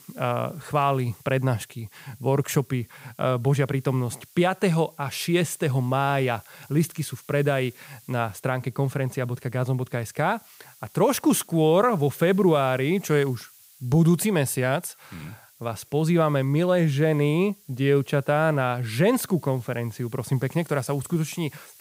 chvály, prednášky, workshopy, božia prítomnosť 5. a 6. mája. Listky sú v predaji na stránke konferencia.gazon.sk a trošku skôr vo februári, čo je už budúci mesiac, hmm vás pozývame, milé ženy, dievčatá, na ženskú konferenciu, prosím pekne, ktorá sa uskutoční